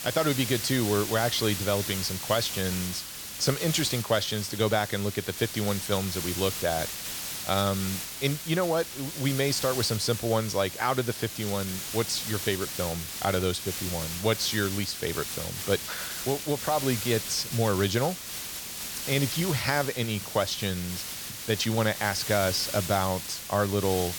I thought it would be good too. We're we're actually developing some questions, some interesting questions to go back and look at the fifty-one films that we looked at. Um, and you know what? We may start with some simple ones, like out of the fifty-one, what's your favorite film out of those fifty-one? What's your least favorite film? But we'll, we'll probably get more original. And if you have any questions that you want to ask us about our little